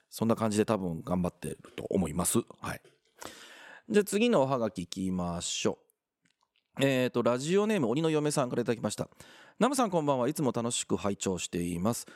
。そんな感じで多分頑張ってると思います。はい。じゃあ次のおはがきいきましょう。えー、と、ラジオネーム鬼の嫁さんからいただきました。ナムさんこんばんはいつも楽しく拝聴しています